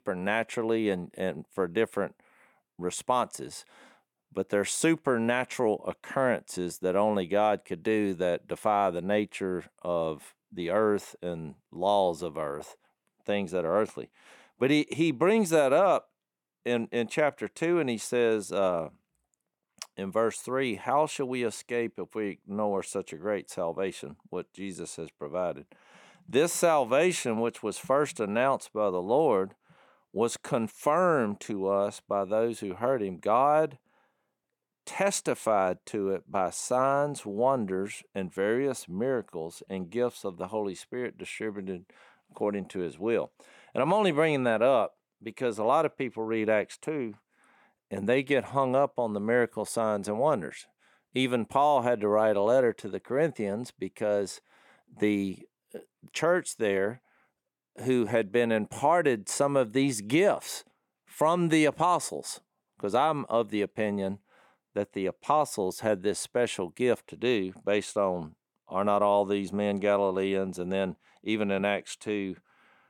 and, and for different responses. But they're supernatural occurrences that only God could do that defy the nature of the earth and laws of earth, things that are earthly. But he, he brings that up in, in chapter two and he says uh, in verse three, How shall we escape if we ignore such a great salvation, what Jesus has provided? This salvation, which was first announced by the Lord, was confirmed to us by those who heard him. God testified to it by signs wonders and various miracles and gifts of the holy spirit distributed according to his will. And I'm only bringing that up because a lot of people read Acts 2 and they get hung up on the miracle signs and wonders. Even Paul had to write a letter to the Corinthians because the church there who had been imparted some of these gifts from the apostles. Cuz I'm of the opinion that the apostles had this special gift to do based on are not all these men galileans and then even in acts 2